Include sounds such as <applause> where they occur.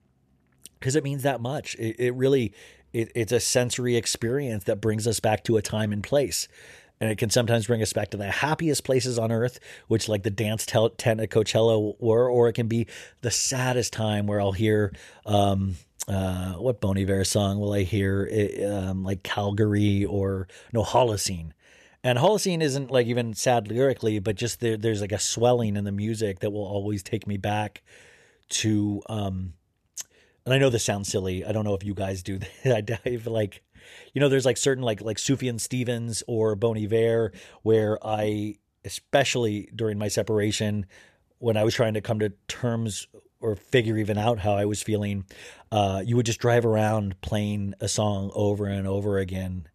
it means that much it, it really it, it's a sensory experience that brings us back to a time and place and it can sometimes bring us back to the happiest places on earth, which like the dance t- tent at Coachella were. Or it can be the saddest time where I'll hear – um, uh, what Bon Iver song will I hear? It, um, Like Calgary or – no, Holocene. And Holocene isn't like even sad lyrically, but just there, there's like a swelling in the music that will always take me back to – um and I know this sounds silly. I don't know if you guys do that. <laughs> I feel like – you know, there's like certain like like Sufjan Stevens or Boney Vare where I, especially during my separation, when I was trying to come to terms or figure even out how I was feeling, uh, you would just drive around playing a song over and over again,